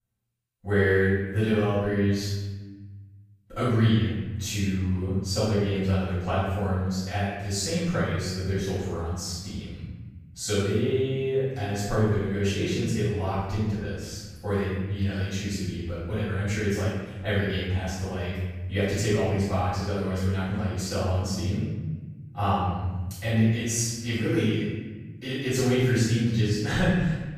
where the developers agree to sell their games on other platforms at the same price that they're sold for on Steam. So they as part of their negotiations get locked into this or they you know they choose to be, but whatever. I'm sure it's like every game has to like you have to tick all these boxes otherwise we're not going to let you sell on Steam. Um and it's it really, it's a way for Steam to just